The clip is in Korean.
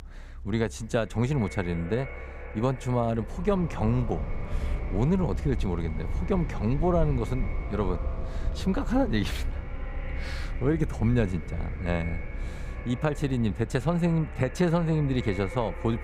우리가 진짜 정신을 못 차리는데 이번 주말은 폭염 경보. 오늘은 어떻게 될지 모르겠네요. 폭염 경보라는 것은 여러분 심각한 얘기입니다. 왜 이렇게 덥냐 진짜. 네. 2872님 대체 선생님 대체 선생님들이 계셔서